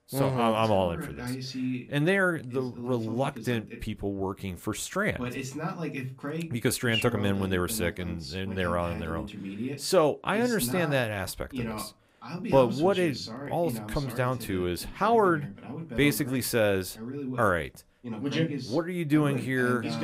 so mm-hmm. I'm all in for this. And they're the reluctant people working for Strand. Because Strand took them in when they were sick and, and they're on their own. So I understand that aspect of this. But what it all comes down to is Howard basically says, All right, what are you doing here?